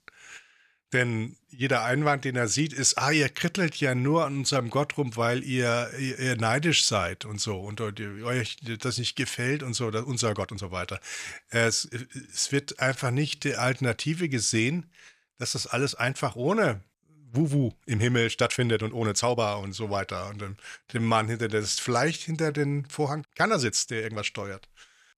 Denn jeder Einwand, den er sieht, ist, ah, ihr krittelt ja nur an unserem Gott rum, weil ihr, ihr, ihr neidisch seid und so und euch das nicht gefällt und so, oder unser Gott und so weiter. Es, es wird einfach nicht die Alternative gesehen, dass das alles einfach ohne WUWU im Himmel stattfindet und ohne Zauber und so weiter. Und dann dem, dem Mann hinter, der ist vielleicht hinter den Vorhang keiner sitzt, der irgendwas steuert.